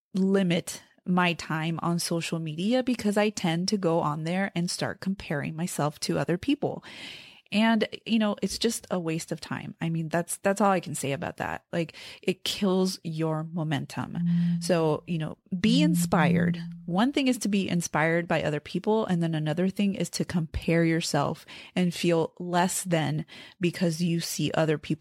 limit my time on social media because i tend to go on there and start comparing myself to other people and you know it's just a waste of time i mean that's that's all i can say about that like it kills your momentum so you know be inspired one thing is to be inspired by other people. And then another thing is to compare yourself and feel less than because you see other